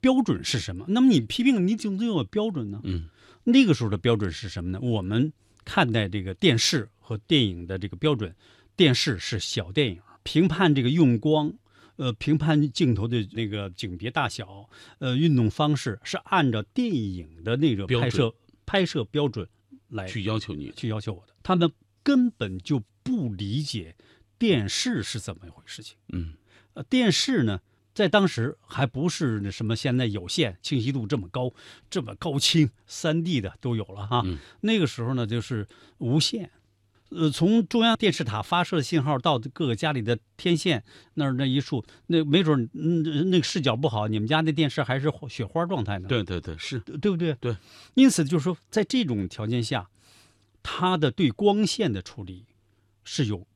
标准是什么？那么你批评，你怎么竟有标准呢？嗯。那个时候的标准是什么呢？我们看待这个电视和电影的这个标准，电视是小电影、啊，评判这个用光。呃，评判镜头的那个景别大小，呃，运动方式是按照电影的那个拍摄拍摄标准来去要求你，去要求我的。他们根本就不理解电视是怎么一回事情。嗯，呃，电视呢，在当时还不是那什么现在有线、清晰度这么高、这么高清、三 D 的都有了哈、嗯。那个时候呢，就是无线。呃，从中央电视塔发射信号到各个家里的天线那儿那一束，那没准嗯，那视角不好，你们家那电视还是雪花状态呢。对对对，是对不对？对。因此，就是说，在这种条件下，它的对光线的处理是有